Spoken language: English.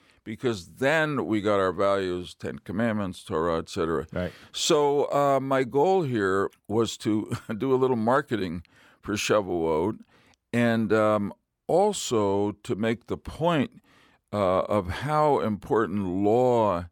because then we got our values, Ten Commandments, Torah, etc. cetera. Right. So uh, my goal here was to do a little marketing for Shavuot and um, also to make the point. Uh, of how important law